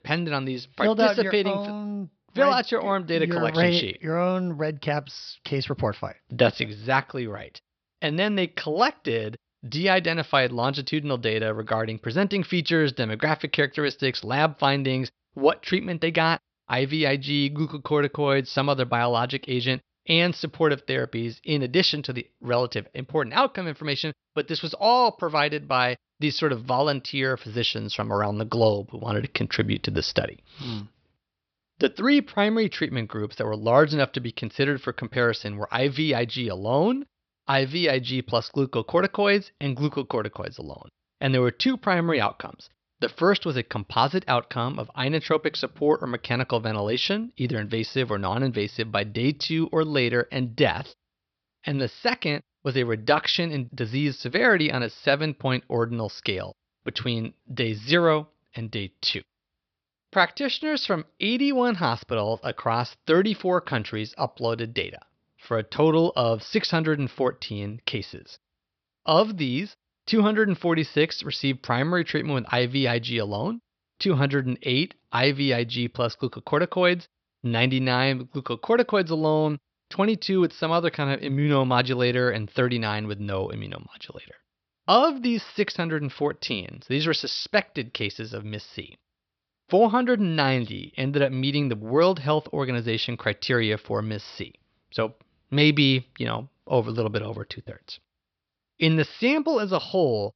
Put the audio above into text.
on these Filled participating fill out your fa- ORM data your, collection red, sheet. Your own red caps case report file. That's okay. exactly right. And then they collected. De identified longitudinal data regarding presenting features, demographic characteristics, lab findings, what treatment they got, IVIG, glucocorticoids, some other biologic agent, and supportive therapies, in addition to the relative important outcome information. But this was all provided by these sort of volunteer physicians from around the globe who wanted to contribute to the study. Hmm. The three primary treatment groups that were large enough to be considered for comparison were IVIG alone ivig plus glucocorticoids and glucocorticoids alone and there were two primary outcomes the first was a composite outcome of inotropic support or mechanical ventilation either invasive or non-invasive by day two or later and death and the second was a reduction in disease severity on a seven-point ordinal scale between day zero and day two practitioners from 81 hospitals across 34 countries uploaded data for a total of 614 cases. Of these, 246 received primary treatment with IVIG alone, 208 IVIG plus glucocorticoids, 99 glucocorticoids alone, 22 with some other kind of immunomodulator, and 39 with no immunomodulator. Of these 614, so these were suspected cases of MIS-C. 490 ended up meeting the World Health Organization criteria for MIS-C. So. Maybe, you know, over a little bit over two thirds. In the sample as a whole,